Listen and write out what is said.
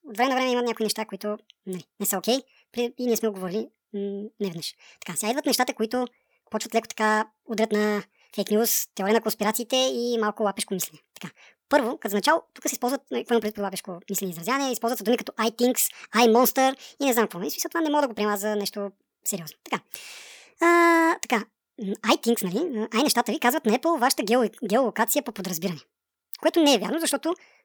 от време на време имат някои неща, които нали, не са окей okay, при... и ние сме говорили м- не веднъж така, сега идват нещата, които почват леко така удрът на фейк нюз, теория на конспирациите и малко лапешко мислене. Така. Първо, като за начало, тук се използват, ну, какво има предвид под лапешко мислене и изразяване, използват се думи като I Thinks, I Monster и не знам какво. И смисъл това не мога да го приема за нещо сериозно. Така. А, така iTunes, нали, ай нещата ви казват на Apple вашата геолокация по подразбиране. Което не е вярно, защото